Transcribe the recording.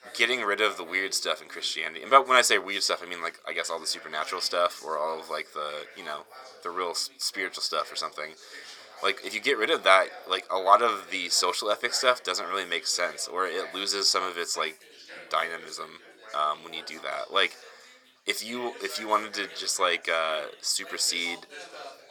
Getting rid of the weird stuff in Christianity, and but when I say weird stuff, I mean like I guess all the supernatural stuff or all of like the you know the real s- spiritual stuff or something. Like, if you get rid of that, like a lot of the social ethic stuff doesn't really make sense or it loses some of its like dynamism. Um, when you do that, like if you if you wanted to just like uh supersede